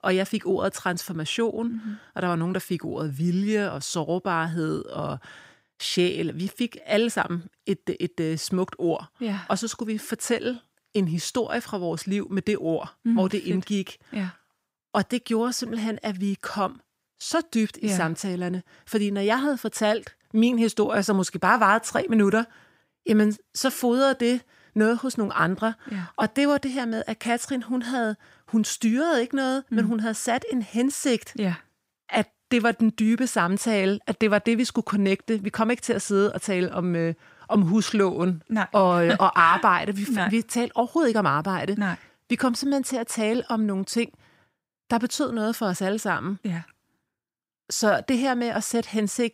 Og jeg fik ordet transformation, mm. og der var nogen, der fik ordet vilje og sårbarhed og sjæl. Vi fik alle sammen et, et, et smukt ord. Yeah. Og så skulle vi fortælle en historie fra vores liv med det ord, hvor mm, det indgik. Ja. Og det gjorde simpelthen, at vi kom så dybt ja. i samtalerne. Fordi når jeg havde fortalt min historie, som måske bare varede tre minutter, jamen, så fodrede det noget hos nogle andre. Ja. Og det var det her med, at Katrin, hun havde, hun styrede ikke noget, mm. men hun havde sat en hensigt, ja. at det var den dybe samtale, at det var det, vi skulle connecte. Vi kom ikke til at sidde og tale om... Om huslåen og, og arbejde. Vi, vi talte overhovedet ikke om arbejde. Nej. Vi kom simpelthen til at tale om nogle ting, der betød noget for os alle sammen. Ja. Så det her med at sætte